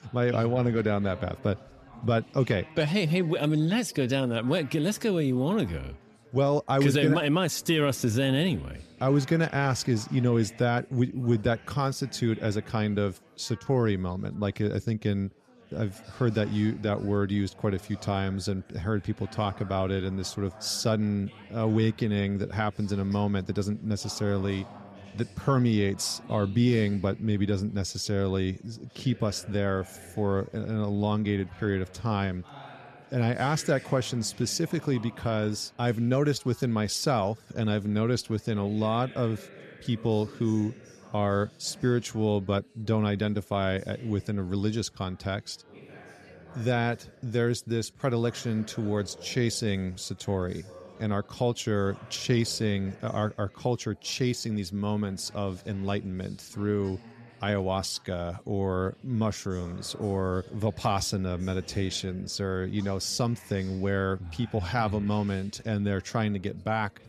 my I want to go down that path but but okay, but hey hey I mean let's go down that where, let's go where you want to go. Well, I was. It, gonna, might, it might steer us to Zen anyway. I was going to ask: is you know, is that would that constitute as a kind of satori moment? Like I think in, I've heard that you that word used quite a few times, and heard people talk about it. And this sort of sudden awakening that happens in a moment that doesn't necessarily that permeates our being, but maybe doesn't necessarily keep us there for an elongated period of time and i asked that question specifically because i've noticed within myself and i've noticed within a lot of people who are spiritual but don't identify within a religious context that there's this predilection towards chasing satori and our culture chasing our, our culture chasing these moments of enlightenment through ayahuasca or mushrooms or vipassana meditations or you know something where mm-hmm. people have a moment and they're trying to get back